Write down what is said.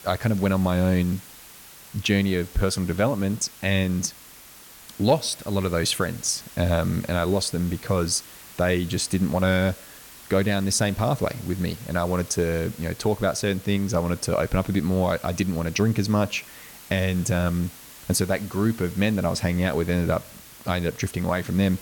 I kind of went on my own journey of personal development and lost a lot of those friends. Um, and I lost them because they just didn't want to go down the same pathway with me. And I wanted to, you know, talk about certain things. I wanted to open up a bit more. I, I didn't want to drink as much. And um, and so that group of men that I was hanging out with ended up. I ended up drifting away from them.